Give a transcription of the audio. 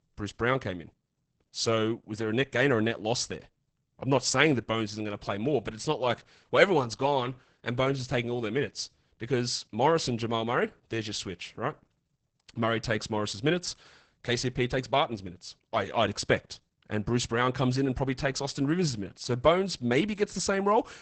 Bruce Brown came in. So was there a net gain or a net loss there? I'm not saying that Bones isn't going to play more, but it's not like, well, everyone's gone and Bones is taking all their minutes because Morris and Jamal Murray, there's your switch, right? Murray takes Morris's minutes. KCP takes Barton's minutes, I, I'd expect. And Bruce Brown comes in and probably takes Austin Rivers' minutes. So Bones maybe gets the same role,